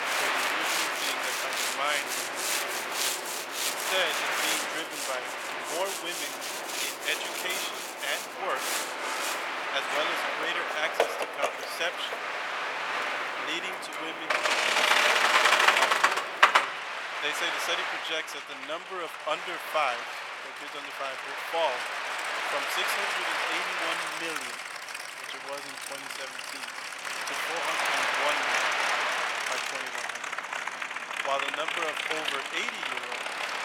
or the usual thing that come to mind when you hear fertility. Instead, it's being driven by more women in education and work as well as greater access to contraception, leading to women choosing to have fewer children. They say the study projects that the number of under fives, so kids under 5 will fall from 681 million which it was in 2017 to 401 million by 2100 while the number of over 80 year olds